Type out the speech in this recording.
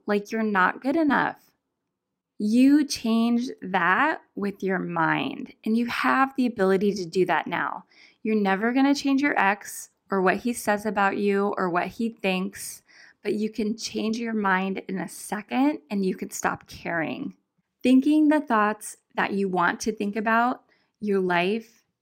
like you're not good enough. You change that with your mind, and you have the ability to do that now. You're never going to change your ex or what he says about you or what he thinks, but you can change your mind in a second and you can stop caring. Thinking the thoughts that you want to think about your life,